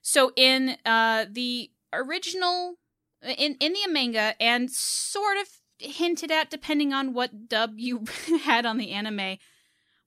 So in uh, the original in in the manga and sort of hinted at depending on what dub you had on the anime,